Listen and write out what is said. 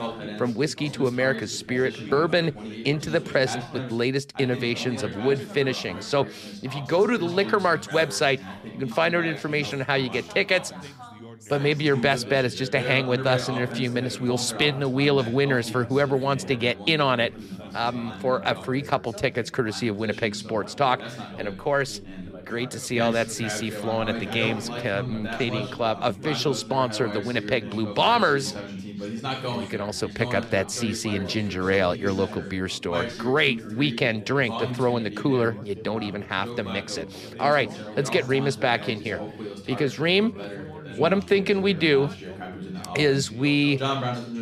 from whiskey to America's spirit, bourbon into the present with the latest innovations of wood finishing. So, if you go to the Liquor Mart's website, you can find out information on how you get tickets. But maybe your best bet is just to hang with us, and in a few minutes, we will spin the wheel of winners for whoever wants to get in on it um, for a free couple tickets, courtesy of Winnipeg Sports Talk. And of course, great to see all that CC flowing at the Games Canadian Club, official sponsor of the Winnipeg Blue Bombers. And you can also pick up that CC and ginger ale at your local beer store. Great weekend drink to throw in the cooler, and you don't even have to mix it. All right, let's get Remus back in here because, Reem. What I'm thinking we do is we